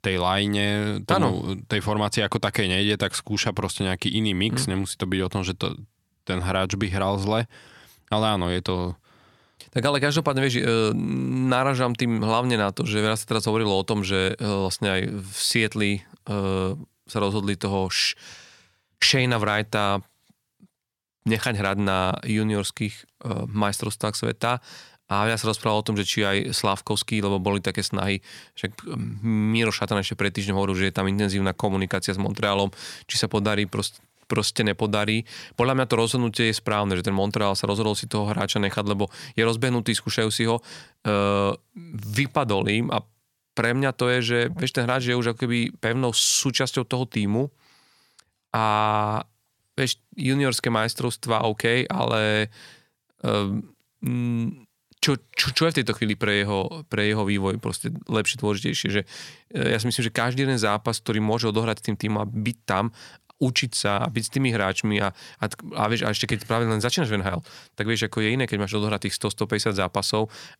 tej line, tomu, tej formácii ako také nejde, tak skúša proste nejaký iný mix. Hmm. Nemusí to byť o tom, že to, ten hráč by hral zle. Ale áno, je to... Tak ale každopádne, vieš, e, náražam tým hlavne na to, že veľa ja sa teraz hovorilo o tom, že e, vlastne aj v Sietli e, sa rozhodli toho Shane'a Wrighta nechať hrať na juniorských e, majstrovstvách sveta. A ja sa rozprával o tom, že či aj Slavkovský, lebo boli také snahy, však Miro Šatan ešte pred týždňou hovoril, že je tam intenzívna komunikácia s Montrealom, či sa podarí proste proste nepodarí. Podľa mňa to rozhodnutie je správne, že ten Montreal sa rozhodol si toho hráča nechať, lebo je rozbehnutý, skúšajú si ho, uh, vypadol im a pre mňa to je, že veš ten hráč je už ako keby pevnou súčasťou toho týmu a veš juniorské majstrovstvá ok, ale um, čo, čo, čo je v tejto chvíli pre jeho, pre jeho vývoj proste lepšie, dôležitejšie. Ja si myslím, že každý jeden zápas, ktorý môže odohrať tým tým tým a byť tam učiť sa a byť s tými hráčmi a, a, a vieš, a ešte keď práve len začínaš v NHL, tak vieš, ako je iné, keď máš odohrať tých 100-150 zápasov